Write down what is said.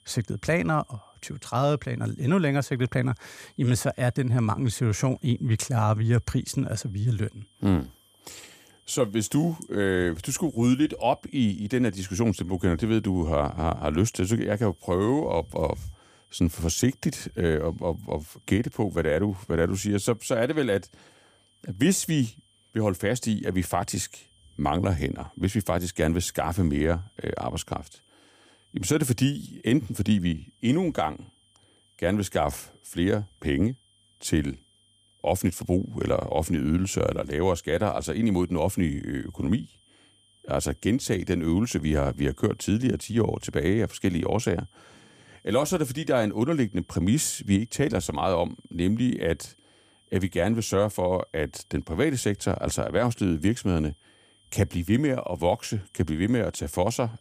planer og 2030-planer, endnu længere sigtede planer, jamen så er den her mangelsituation en, vi klarer via prisen, altså via lønnen. Hmm. Så hvis du, øh, du skulle rydde lidt op i i denne diskussionstema kender, det ved at du har, har har lyst til, så jeg kan jo prøve at, at sådan forsigtigt og øh, på, hvad det er du hvad det er du siger? Så, så er det vel, at hvis vi vil holde fast i, at vi faktisk mangler hænder, hvis vi faktisk gerne vil skaffe mere øh, arbejdskraft, så er det fordi enten fordi vi endnu en gang gerne vil skaffe flere penge til offentligt forbrug eller offentlige ydelser eller lavere skatter, altså ind imod den offentlige ø- økonomi. Altså gentage den øvelse, vi har, vi har kørt tidligere, 10 år tilbage af forskellige årsager. Eller også er det, fordi der er en underliggende præmis, vi ikke taler så meget om, nemlig at, at vi gerne vil sørge for, at den private sektor, altså erhvervslivet virksomhederne, kan blive ved med at vokse, kan blive ved med at tage for sig